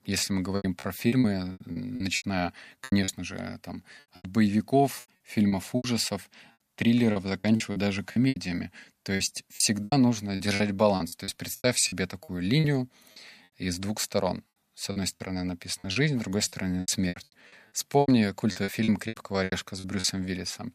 Если мы говорим про фильмы, начиная, конечно же, там, от боевиков, фильмов ужасов, триллеров, заканчивая даже комедиями. То есть всегда нужно держать баланс. То есть представь себе такую линию из двух сторон. С одной стороны написано «Жизнь», с другой стороны «Смерть». Вспомни культовый фильм «Крепкого орешка» с Брюсом Виллисом.